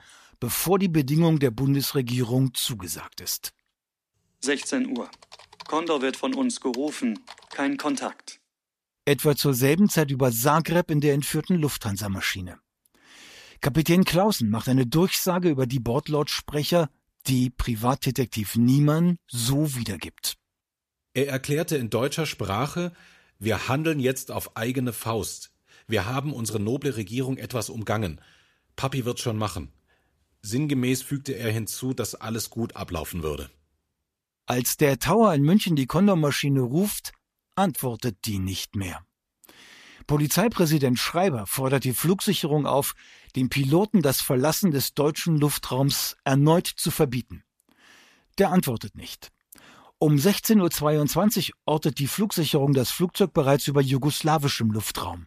bevor die Bedingung der Bundesregierung zugesagt ist. 16 Uhr. Condor wird von uns gerufen. Kein Kontakt. Etwa zur selben Zeit über Zagreb in der entführten Lufthansa-Maschine. Kapitän Clausen macht eine Durchsage über die Bordlautsprecher, die Privatdetektiv Niemann so wiedergibt. Er erklärte in deutscher Sprache, wir handeln jetzt auf eigene Faust. Wir haben unsere noble Regierung etwas umgangen. Papi wird schon machen. Sinngemäß fügte er hinzu, dass alles gut ablaufen würde. Als der Tower in München die Kondommaschine ruft, antwortet die nicht mehr. Polizeipräsident Schreiber fordert die Flugsicherung auf, den Piloten das Verlassen des deutschen Luftraums erneut zu verbieten. Der antwortet nicht. Um 16.22 Uhr ortet die Flugsicherung das Flugzeug bereits über jugoslawischem Luftraum.